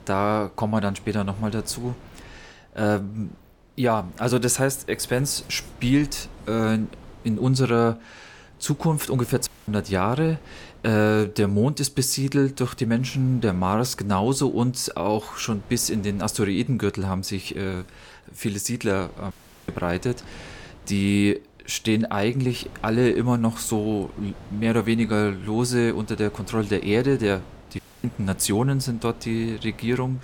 Da kommen wir dann später nochmal dazu. Ähm, ja, also das heißt, Expense spielt äh, in unserer Zukunft ungefähr 200 Jahre. Äh, der Mond ist besiedelt durch die Menschen, der Mars genauso und auch schon bis in den Asteroidengürtel haben sich äh, viele Siedler ähm, ausgebreitet. Die stehen eigentlich alle immer noch so mehr oder weniger lose unter der Kontrolle der Erde. der die Vereinten Nationen sind dort die Regierung